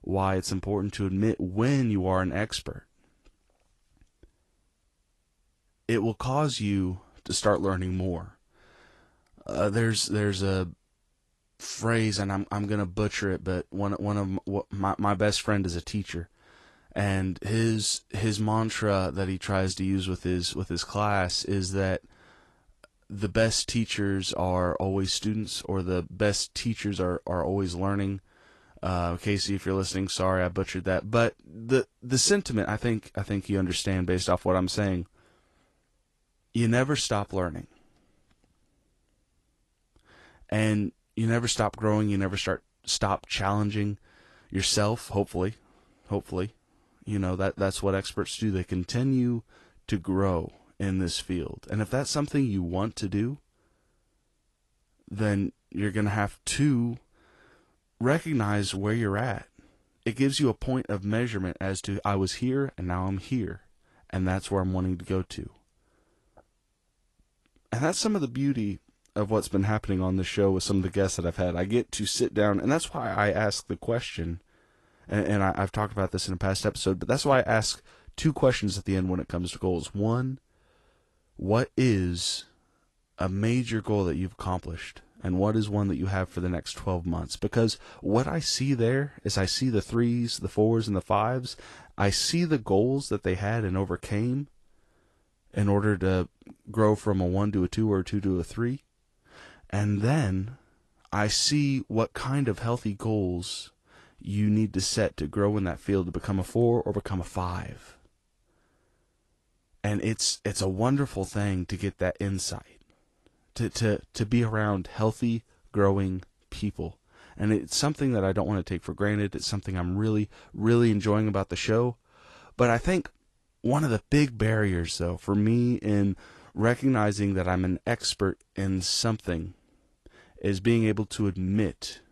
why it's important to admit when you are an expert. it will cause you to start learning more. Uh, there's, there's a phrase, and i'm, I'm going to butcher it, but one, one of my, my best friend is a teacher and his, his mantra that he tries to use with his, with his class is that the best teachers are always students or the best teachers are, are always learning. Uh, casey, if you're listening, sorry i butchered that, but the, the sentiment, i think, i think you understand based off what i'm saying. you never stop learning. and you never stop growing. you never start stop challenging yourself, hopefully, hopefully. You know, that, that's what experts do. They continue to grow in this field. And if that's something you want to do, then you're going to have to recognize where you're at. It gives you a point of measurement as to I was here and now I'm here. And that's where I'm wanting to go to. And that's some of the beauty of what's been happening on this show with some of the guests that I've had. I get to sit down, and that's why I ask the question. And I've talked about this in a past episode, but that's why I ask two questions at the end when it comes to goals. One, what is a major goal that you've accomplished? And what is one that you have for the next 12 months? Because what I see there is I see the threes, the fours, and the fives. I see the goals that they had and overcame in order to grow from a one to a two or a two to a three. And then I see what kind of healthy goals. You need to set to grow in that field to become a four or become a five and it's it's a wonderful thing to get that insight to to to be around healthy growing people and it's something that I don't want to take for granted it's something I'm really really enjoying about the show, but I think one of the big barriers though for me in recognizing that I'm an expert in something is being able to admit